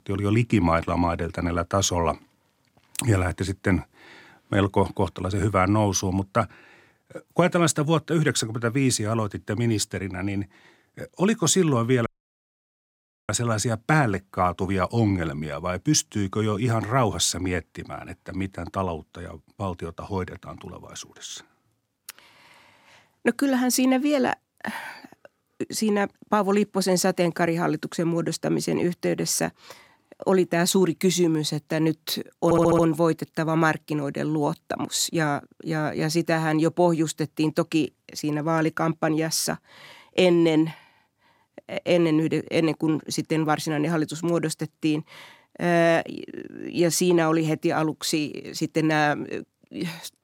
oli jo likimailla maidelta näillä tasolla ja lähti sitten melko kohtalaisen hyvään nousuun, mutta kun ajatellaan sitä vuotta 1995 aloititte ministerinä, niin Oliko silloin vielä sellaisia päälle kaatuvia ongelmia vai pystyykö jo ihan rauhassa miettimään, että mitä taloutta ja valtiota hoidetaan tulevaisuudessa? No kyllähän siinä vielä, siinä Paavo Lipposen sateenkarihallituksen muodostamisen yhteydessä oli tämä suuri kysymys, että nyt on voitettava markkinoiden luottamus. Ja, ja, ja sitähän jo pohjustettiin toki siinä vaalikampanjassa ennen. Ennen, ennen kuin sitten varsinainen hallitus muodostettiin, ja siinä oli heti aluksi sitten nämä